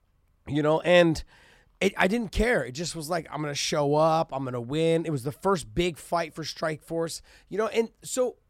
You know, and. It, I didn't care. It just was like, I'm going to show up. I'm going to win. It was the first big fight for Strike Force. You know, and so